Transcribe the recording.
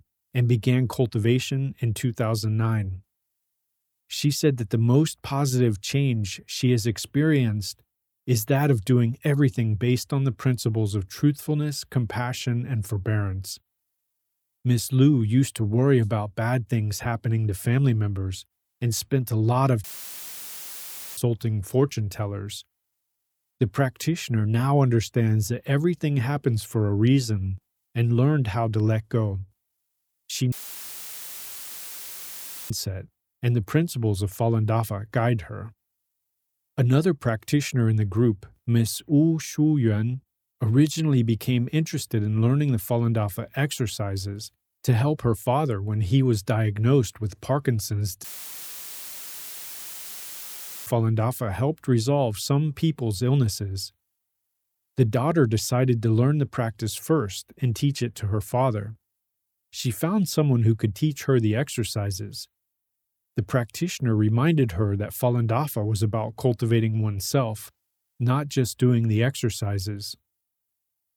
and began cultivation in two thousand nine. She said that the most positive change she has experienced is that of doing everything based on the principles of truthfulness, compassion, and forbearance. Miss Lu used to worry about bad things happening to family members and spent a lot of consulting fortune tellers the practitioner now understands that everything happens for a reason and learned how to let go she mindset and the principles of falandafa guide her another practitioner in the group miss wu shuyuan originally became interested in learning the falandafa exercises to help her father when he was diagnosed with Parkinson's disease. Falun Dafa helped resolve some people's illnesses. The daughter decided to learn the practice first and teach it to her father. She found someone who could teach her the exercises. The practitioner reminded her that Falun Dafa was about cultivating oneself, not just doing the exercises.